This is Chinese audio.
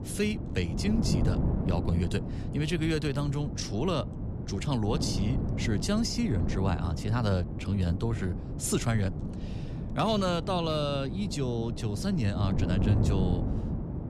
非北京籍的摇滚乐队。因为这个乐队当中，除了主唱罗琦是江西人之外，啊，其他的成员都是四川人。然后呢，到了一九九三年啊，指南针就。